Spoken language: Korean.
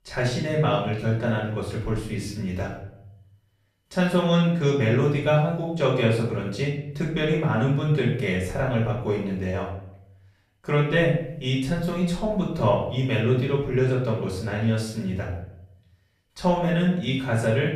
자신의 마음을 결단하는 것을 볼수 있습니다. 찬송은 그 멜로디가 한국적이어서 그런지 특별히 많은 분들께 사랑을 받고 있는데요. 그런데 이 찬송이 처음부터 이 멜로디로 불려졌던 것은 아니었습니다. 처음에는 이 가사를